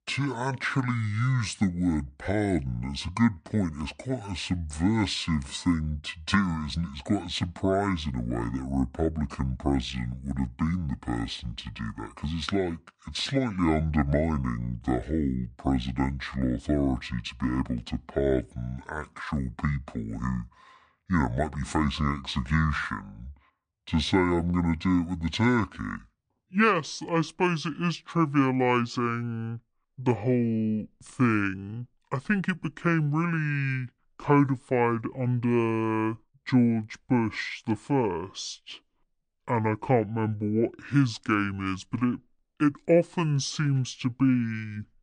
to actually use the word pardon, it's a good point. It's quite a subversive thing to do, isn't it? It's quite a surprise in a way that a Republican president would have been the person to do that. Because it's like, it's slightly undermining the whole presidential authority to be able to pardon actual people who, you know, might be facing execution to say, I'm going to do it with the turkey. Yes, I suppose it is trivializing the whole thing. I think it became really codified under George Bush the first, and I can't remember what his game is, but it, it often seems to be